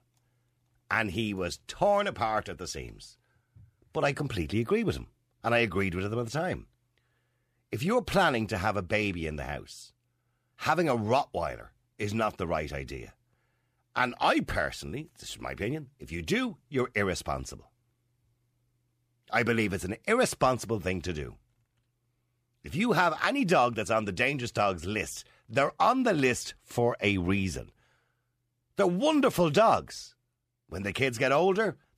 And he was torn apart at the seams. But I completely agree with him and I agreed with him at the time. If you're planning to have a baby in the house, having a Rottweiler is not the right idea. And I personally, this is my opinion, if you do, you're irresponsible. I believe it's an irresponsible thing to do. If you have any dog that's on the dangerous dogs list, they're on the list for a reason. They're wonderful dogs. When the kids get older,